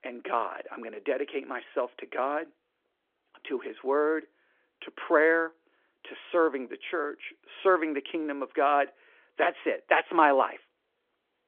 and god i'm going to dedicate myself to god to his word to prayer to serving the church serving the kingdom of god that's it that's my life